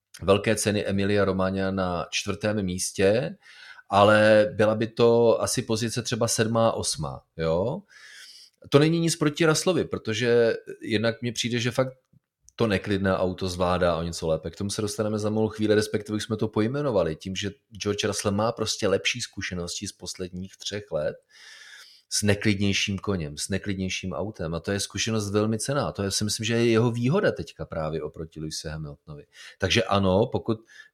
velké ceny Emilia Romagna na čtvrtém místě, ale byla by to asi pozice třeba sedmá, osmá. Jo? To není nic proti Raslovi, protože jednak mi přijde, že fakt to neklidné auto zvládá o něco lépe. K tomu se dostaneme za malou chvíli, respektive jsme to pojmenovali tím, že George Russell má prostě lepší zkušenosti z posledních třech let s neklidnějším koněm, s neklidnějším autem. A to je zkušenost velmi cená. To je, si myslím, že je jeho výhoda teďka právě oproti Luise Hamiltonovi. Takže ano, pokud